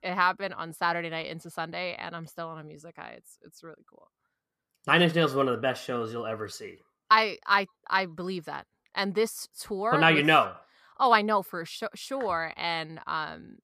it happened on Saturday night into Sunday, and I'm still on a music high. It's it's really cool. Nine Inch Nails is one of the best shows you'll ever see. I I I believe that. And this tour. But now was, you know. Oh, I know for sh- sure. And um,